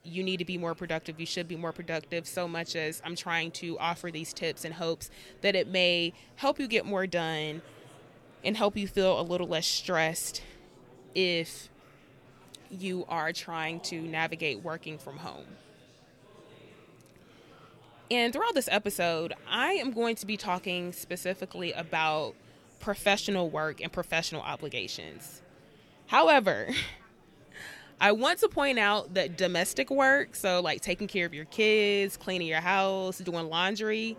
you need to be more productive you should be more productive so much as i'm trying to offer these tips and hopes that it may help you get more done and help you feel a little less stressed if you are trying to navigate working from home. And throughout this episode, I am going to be talking specifically about professional work and professional obligations. However, I want to point out that domestic work, so like taking care of your kids, cleaning your house, doing laundry,